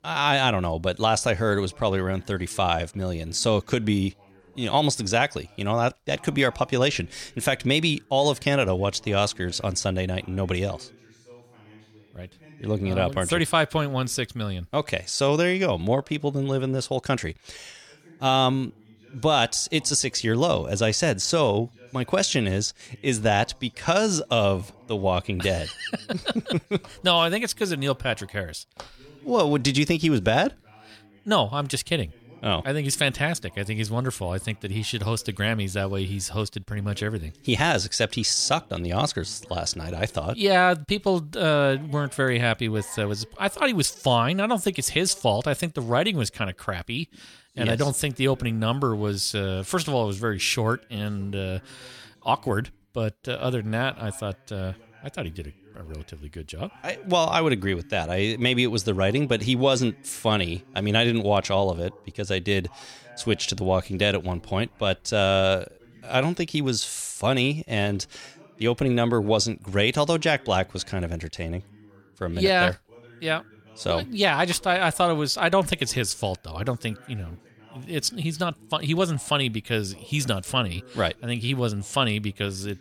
I I don't know, but last I heard, it was probably around thirty-five million. So it could be, you know, almost exactly. You know, that that could be our population. In fact, maybe all of Canada watched the Oscars on Sunday night, and nobody else. Right, you're looking uh, it up, it's aren't you? Thirty-five point one six million. Okay, so there you go. More people than live in this whole country. Um. But it's a six year low, as I said. So, my question is is that because of The Walking Dead? no, I think it's because of Neil Patrick Harris. What did you think he was bad? No, I'm just kidding. Oh. I think he's fantastic I think he's wonderful I think that he should host the Grammys that way he's hosted pretty much everything he has except he sucked on the Oscars last night I thought yeah people uh, weren't very happy with uh, was his... I thought he was fine I don't think it's his fault I think the writing was kind of crappy and yes. I don't think the opening number was uh, first of all it was very short and uh, awkward but uh, other than that I thought uh, I thought he did a it- a relatively good job. I, well, I would agree with that. I maybe it was the writing, but he wasn't funny. I mean, I didn't watch all of it because I did switch to The Walking Dead at one point. But uh, I don't think he was funny, and the opening number wasn't great. Although Jack Black was kind of entertaining for a minute. Yeah, there. yeah. So well, yeah, I just I, I thought it was. I don't think it's his fault though. I don't think you know, it's he's not fun- he wasn't funny because he's not funny. Right. I think he wasn't funny because it